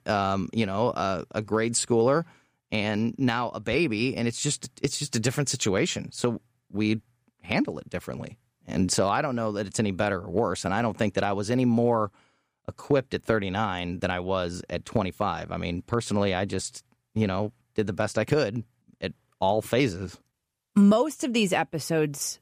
um, you know, a, a grade schooler, and now a baby, and it's just, it's just a different situation. So we handle it differently, and so I don't know that it's any better or worse, and I don't think that I was any more. Equipped at 39 than I was at 25. I mean, personally, I just, you know, did the best I could at all phases. Most of these episodes